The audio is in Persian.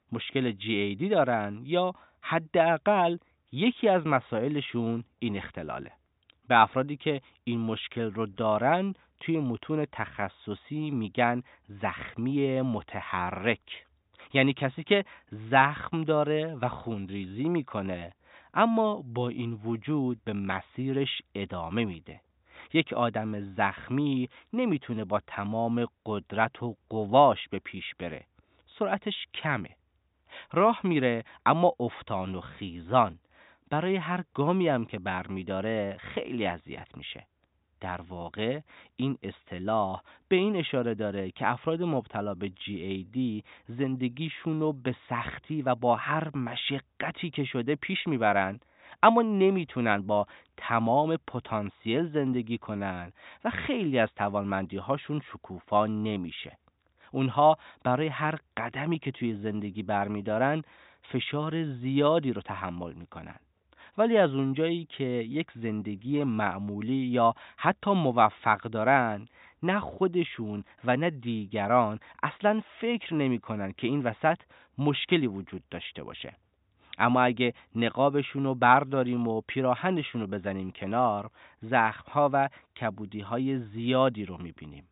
مشکل جی دارن یا حداقل یکی از مسائلشون این اختلاله به افرادی که این مشکل رو دارن توی متون تخصصی میگن زخمی متحرک یعنی کسی که زخم داره و خونریزی میکنه اما با این وجود به مسیرش ادامه میده یک آدم زخمی نمیتونه با تمام قدرت و قواش به پیش بره سرعتش کمه راه میره اما افتان و خیزان برای هر گامی هم که برمیداره خیلی اذیت میشه در واقع این اصطلاح به این اشاره داره که افراد مبتلا به GAD زندگیشون رو به سختی و با هر مشقتی که شده پیش میبرن اما نمیتونن با تمام پتانسیل زندگی کنن و خیلی از توانمندی هاشون شکوفا نمیشه اونها برای هر قدمی که توی زندگی برمیدارن فشار زیادی رو تحمل میکنن ولی از اونجایی که یک زندگی معمولی یا حتی موفق دارن نه خودشون و نه دیگران اصلا فکر نمی کنن که این وسط مشکلی وجود داشته باشه اما اگه نقابشون رو برداریم و پیراهنشون رو بزنیم کنار زخمها و کبودی زیادی رو میبینیم